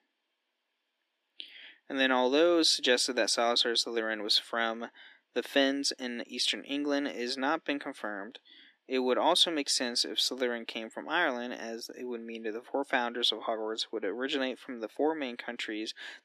And then, although it was suggested that Salazar Slytherin was from the Fens in eastern England, it has not been confirmed. It would also make sense if Slytherin came from Ireland, as it would mean that the four founders of Hogwarts would originate from the four main countries